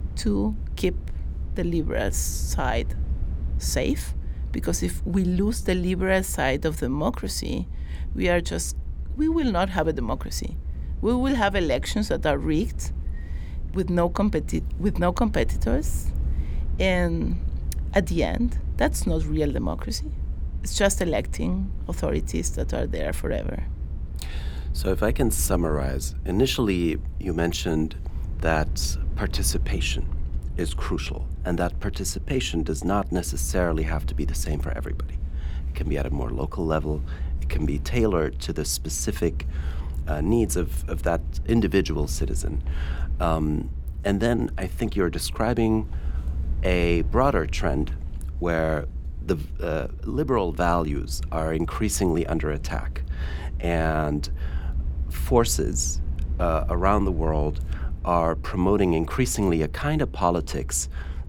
to keep the liberal side safe because if we lose the liberal side of democracy we are just we will not have a democracy we will have elections that are rigged with no competi- with no competitors and at the end that's not real democracy it's just electing authorities that are there forever so if I can summarize initially you mentioned that participation is crucial and that participation does not necessarily have to be the same for everybody it can be at a more local level it can be tailored to the specific uh, needs of, of that individual citizen. Um, and then I think you're describing a broader trend where the uh, liberal values are increasingly under attack, and forces uh, around the world are promoting increasingly a kind of politics